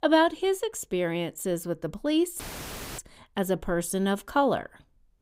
about his experiences with the police as a person of color.